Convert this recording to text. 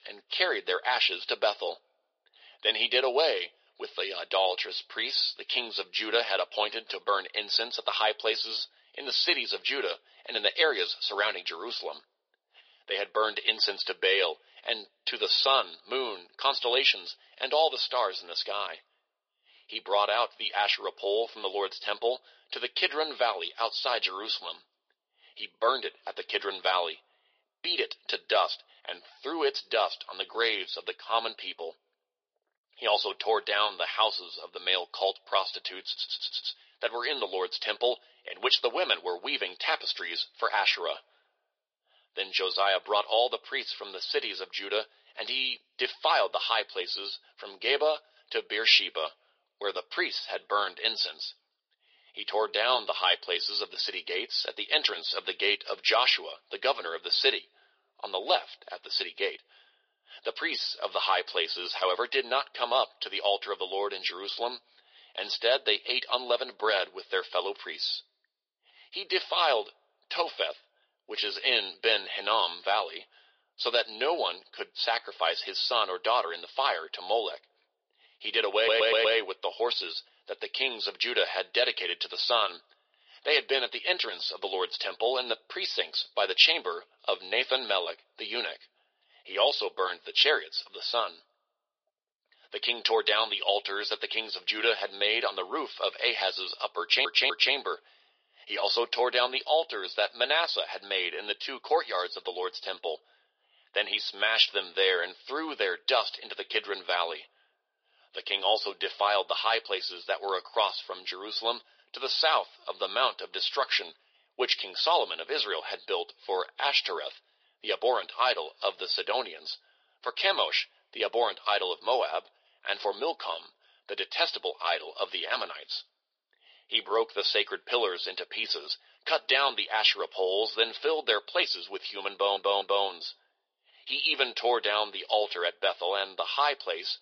and carried their ashes to Bethel. Then he did away with the idolatrous priests the kings of Judah had appointed to burn incense at the high places in the cities of Judah and in the areas surrounding Jerusalem. They had burned incense to Baal, and to the sun, moon, constellations, and all the stars in the sky. He brought out the Asherah pole from the Lord's temple to the Kidron Valley outside Jerusalem. He burned it at the Kidron Valley, beat it to dust, and threw its dust on the graves of the common people. He also tore down the houses of the male cult prostitutes that were in the Lord's temple, in which the women were weaving tapestries for Asherah. Then Josiah brought all the priests from the cities of Judah, and he defiled the high places from Geba to Beersheba, where the priests had burned incense. He tore down the high places of the city gates at the entrance of the gate of Joshua, the governor of the city, on the left at the city gate. The priests of the high places, however, did not come up to the altar of the Lord in Jerusalem. Instead, they ate unleavened bread with their fellow priests. He defiled Topheth. Which is in Ben Hinnom Valley, so that no one could sacrifice his son or daughter in the fire to Molech. He did away with the horses that the kings of Judah had dedicated to the sun. They had been at the entrance of the Lord's temple in the precincts by the chamber of Nathan Melech the eunuch. He also burned the chariots of the sun. The king tore down the altars that the kings of Judah had made on the roof of Ahaz's upper chamber. He also tore down the altars that Manasseh had made in the two courtyards of the Lord's temple. Then he smashed them there and threw their dust into the Kidron Valley. The king also defiled the high places that were across from Jerusalem to the south of the Mount of Destruction, which King Solomon of Israel had built for Ashtoreth, the abhorrent idol of the Sidonians, for Chemosh, the abhorrent idol of Moab, and for Milcom, the detestable idol of the Ammonites. He broke the sacred pillars into pieces, cut down the Asherah poles, then filled their places with human bones. He even tore down the altar at Bethel and the high place